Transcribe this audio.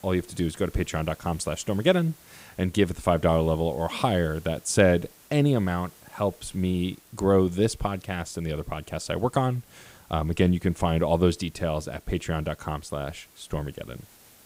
all you have to do is go to patreon.com stormageddon and give at the $5 level or higher. That said any amount helps me grow this podcast and the other podcasts i work on um, again you can find all those details at patreon.com stormageddon